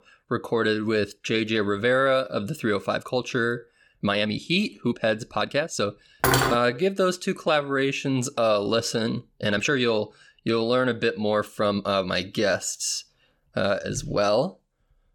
recorded with jj rivera of the 305 culture miami heat hoop heads podcast so uh, give those two collaborations a listen and i'm sure you'll you'll learn a bit more from uh, my guests uh, as well